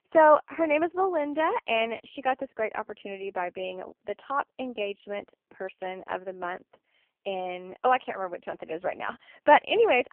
So her name is Melinda and she got this great opportunity by being the top engagement person of the month in oh I can't remember which month it is right now but anyways